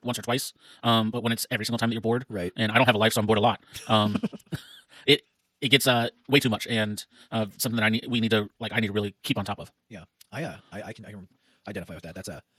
once or twice, um, but when it's every single time that you're bored, right, and I don't have a life, so I'm bored a lot. Um, it it gets uh, way too much, and uh, something that I need—we need to. Like I need to really keep on top of. Yeah, I uh, I I can I can identify with that. That's a,